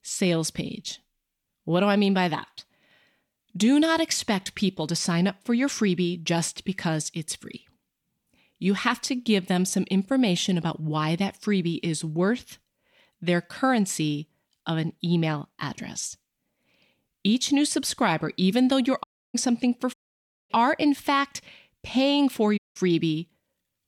sales page. What do I mean by that? Do not expect people to sign up for your freebie just because it's free. You have to give them some information about why that freebie is worth their currency of an email address. Each new subscriber, even though you're offering something for are in fact paying for your freebie